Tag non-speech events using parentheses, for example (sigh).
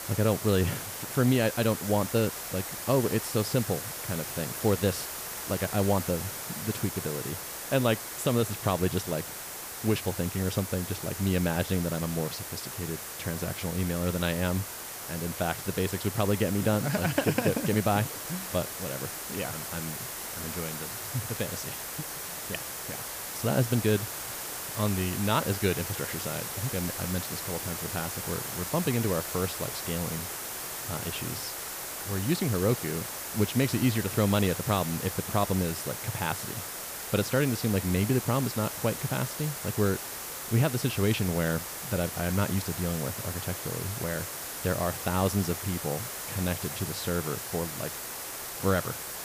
Like I don't really, for, for me, I, I don't want the like oh it's so simple kind of thing for this. Like I, I want the the tweakability. And like some of this is probably just like wishful thinking or something. Just like me imagining that I'm a more sophisticated transactional emailer than I am. And in fact, the basics would probably get me done, like, (laughs) get, get, get me by. But whatever. Yeah. I'm. I'm i'm enjoying the, the fantasy (laughs) yeah yeah so that has been good on the not as good infrastructure side i think i, m- I mentioned this a couple times in the past like we're, we're bumping into our first like scaling uh, issues we're using heroku which makes it easier to throw money at the problem if the problem is like capacity but it's starting to seem like maybe the problem is not quite capacity like we're we have the situation where that I, i'm not used to dealing with architecturally where there are thousands of people connected to the server for like forever